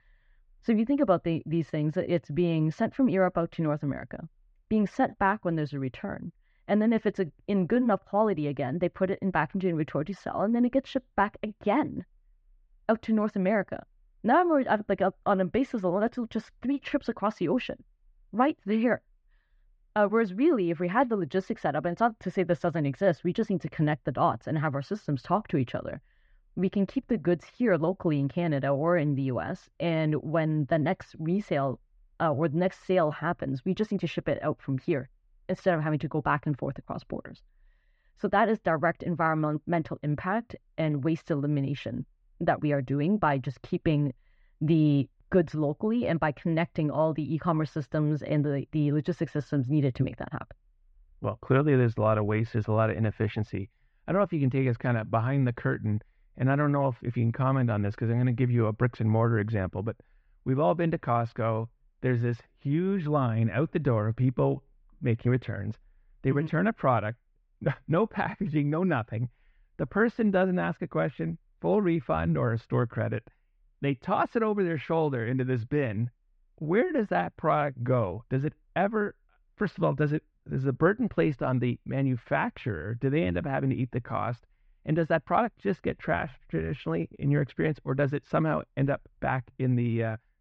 So, if you think about the, these things, it's being sent from Europe out to North America, being sent back when there's a return, and then if it's a, in good enough quality again, they put it in back into inventory to sell, and then it gets shipped back again out to North America. Now I'm like a, on a basis alone—that's just three trips across the ocean, right there. Uh, whereas, really, if we had the logistics set up, and it's not to say this doesn't exist, we just need to connect the dots and have our systems talk to each other. We can keep the goods here locally in Canada or in the US. And when the next resale uh, or the next sale happens, we just need to ship it out from here instead of having to go back and forth across borders. So, that is direct environmental impact and waste elimination that we are doing by just keeping the Goods locally, and by connecting all the e commerce systems and the, the logistics systems needed to make that happen. Well, clearly, there's a lot of waste, there's a lot of inefficiency. I don't know if you can take us kind of behind the curtain, and I don't know if, if you can comment on this because I'm going to give you a bricks and mortar example. But we've all been to Costco. There's this huge line out the door of people making returns. They mm-hmm. return a product, no, no packaging, no nothing. The person doesn't ask a question, full refund or a store credit. They toss it over their shoulder into this bin. Where does that product go? Does it ever? First of all, does it? Is the burden placed on the manufacturer? Do they end up having to eat the cost? And does that product just get trashed traditionally in your experience, or does it somehow end up back in the